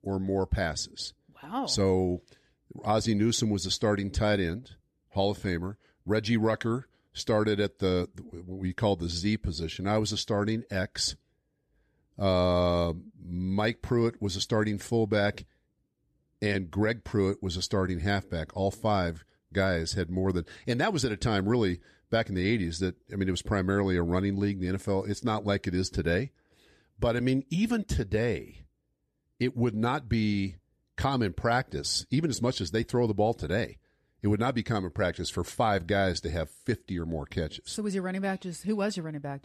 or more passes. Wow. So ozzy Newsom was a starting tight end, Hall of Famer. Reggie Rucker started at the what we call the Z position. I was a starting X. Uh, Mike Pruitt was a starting fullback. And Greg Pruitt was a starting halfback. All five guys had more than. And that was at a time, really, back in the 80s that, I mean, it was primarily a running league in the NFL. It's not like it is today. But I mean, even today, it would not be common practice, even as much as they throw the ball today, it would not be common practice for five guys to have 50 or more catches. So was your running back just. Who was your running back